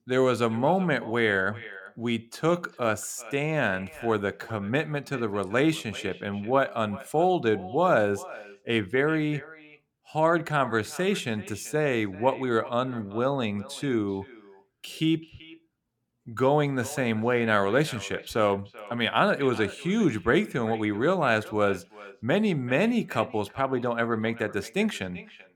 there was a moment where we took a stand for the commitment to the relationship and what unfolded was a very hard conversation to say what we were unwilling to keep going the same way in our relationship so i mean it was a huge breakthrough and what we realized was many many couples probably don't ever make that distinction